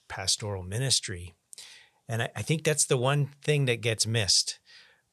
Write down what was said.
pastoral ministry, and I think that's the one thing that gets missed